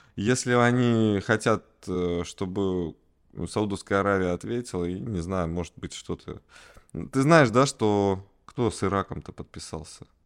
если они хотят, чтобы Саудовская Аравия ответила, и не знаю, может быть, что-то. Ты знаешь, да, что кто с Ираком-то подписался?